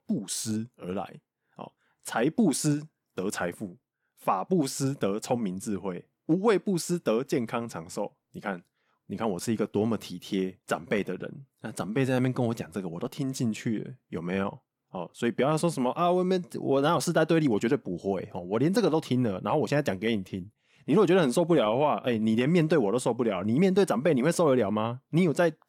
布施而来。哦，财布施得财富，法布施得聪明智慧，无畏布施得健康长寿。你看，你看我是一个多么体贴长辈的人。那长辈在那边跟我讲这个，我都听进去，了，有没有？哦，所以不要说什么啊，外面我哪有世代对立，我绝对不会哦。我连这个都听了，然后我现在讲给你听。你如果觉得很受不了的话，哎、欸，你连面对我都受不了，你面对长辈你会受得了吗？你有在